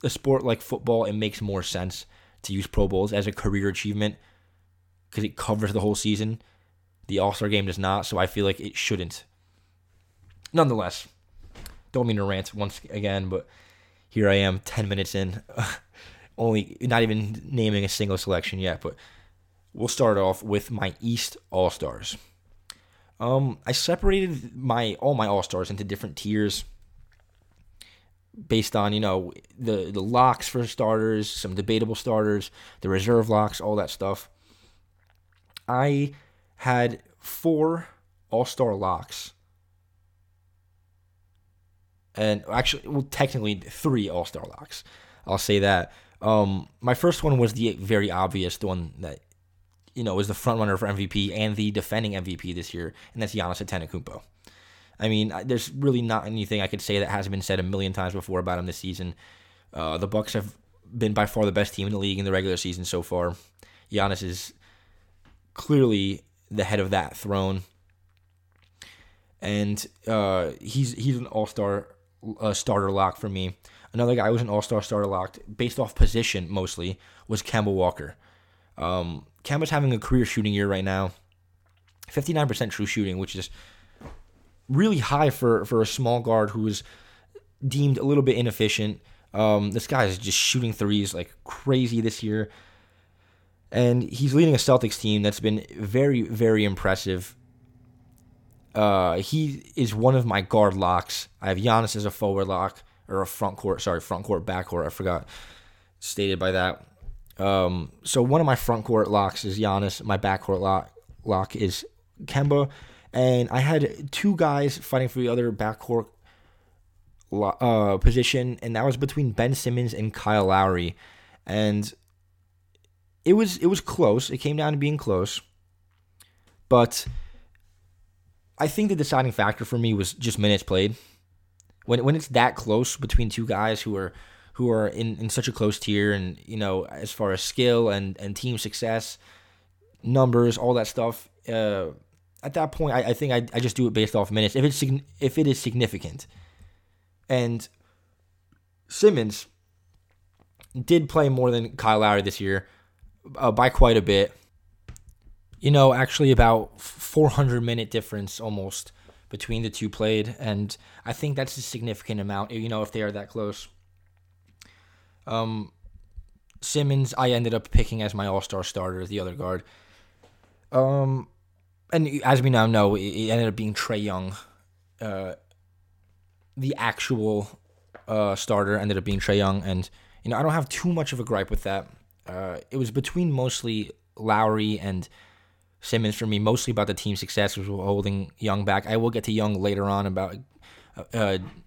th- a sport like football, it makes more sense to use Pro Bowls as a career achievement because it covers the whole season. The All Star Game does not, so I feel like it shouldn't. Nonetheless, don't mean to rant once again, but here I am, ten minutes in, only not even naming a single selection yet, but we'll start off with my East All Stars. Um, I separated my all my all stars into different tiers based on you know the the locks for starters, some debatable starters, the reserve locks, all that stuff. I had four all star locks, and actually, well, technically three all star locks. I'll say that. Um, my first one was the very obvious the one that. You know, is the front runner for MVP and the defending MVP this year, and that's Giannis Antetokounmpo. I mean, there's really not anything I could say that hasn't been said a million times before about him this season. Uh, the Bucks have been by far the best team in the league in the regular season so far. Giannis is clearly the head of that throne, and uh, he's he's an All Star uh, starter lock for me. Another guy who was an All Star starter locked based off position mostly, was Campbell Walker is um, having a career shooting year right now. 59% true shooting, which is really high for, for a small guard who is deemed a little bit inefficient. Um, this guy is just shooting threes like crazy this year. And he's leading a Celtics team that's been very, very impressive. Uh, he is one of my guard locks. I have Giannis as a forward lock or a front court, sorry, front court, back court. I forgot stated by that. Um, so one of my front court locks is Giannis. My back court lock, lock is Kemba, and I had two guys fighting for the other back court uh, position, and that was between Ben Simmons and Kyle Lowry, and it was it was close. It came down to being close, but I think the deciding factor for me was just minutes played. When when it's that close between two guys who are. Who are in, in such a close tier, and you know, as far as skill and, and team success, numbers, all that stuff. uh At that point, I, I think I I just do it based off minutes. If it's if it is significant, and Simmons did play more than Kyle Lowry this year uh, by quite a bit. You know, actually about 400 minute difference almost between the two played, and I think that's a significant amount. You know, if they are that close. Um, Simmons, I ended up picking as my All Star starter, the other guard, um, and as we now know, he ended up being Trey Young, uh, the actual uh, starter ended up being Trey Young, and you know I don't have too much of a gripe with that. Uh, it was between mostly Lowry and Simmons for me, mostly about the team's success was holding Young back. I will get to Young later on about uh,